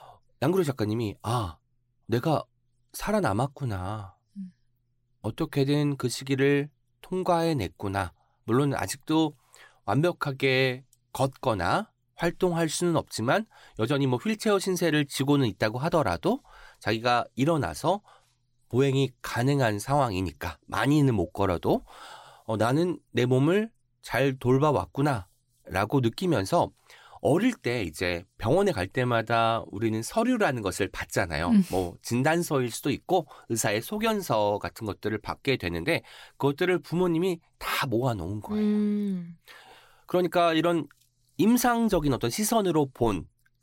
양그루 작가님이 아 내가 살아남았구나 음. 어떻게든 그 시기를 통과해냈구나. 물론, 아직도 완벽하게 걷거나 활동할 수는 없지만, 여전히 뭐 휠체어 신세를 지고는 있다고 하더라도, 자기가 일어나서 보행이 가능한 상황이니까, 많이는 못 걸어도, 어, 나는 내 몸을 잘 돌봐 왔구나, 라고 느끼면서, 어릴 때 이제 병원에 갈 때마다 우리는 서류라는 것을 받잖아요 음. 뭐 진단서일 수도 있고 의사의 소견서 같은 것들을 받게 되는데 그것들을 부모님이 다 모아놓은 거예요 음. 그러니까 이런 임상적인 어떤 시선으로 본